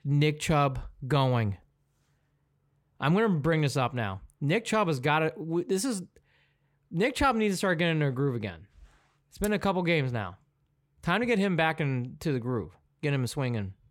nick chubb going i'm gonna bring this up now nick chubb has got to this is nick chubb needs to start getting in their groove again it's been a couple games now time to get him back into the groove get him swinging